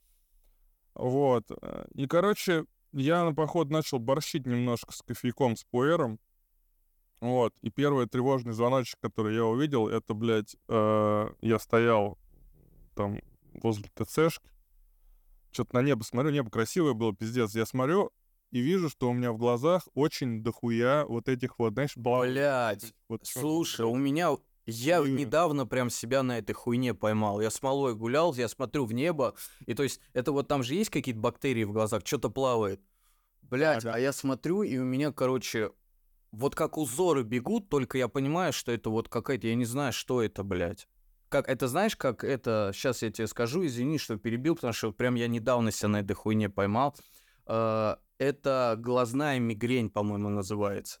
Вот. И, короче, я, на поход, начал борщить немножко с кофейком, с пуэром. Вот. И первый тревожный звоночек, который я увидел, это, блядь, э, я стоял там возле ТЦшки что-то на небо смотрю, небо красивое было, пиздец, я смотрю и вижу, что у меня в глазах очень дохуя вот этих вот, знаешь... Бал... Блядь, вот слушай, что-то. у меня... Я и... недавно прям себя на этой хуйне поймал. Я с малой гулял, я смотрю в небо, и то есть это вот там же есть какие-то бактерии в глазах, что-то плавает. Блять, а, да. а я смотрю, и у меня, короче, вот как узоры бегут, только я понимаю, что это вот какая-то... Я не знаю, что это, блядь. Как это, знаешь, как это? Сейчас я тебе скажу. Извини, что перебил, потому что прям я недавно себя на этой хуйне поймал. Это глазная мигрень, по-моему, называется.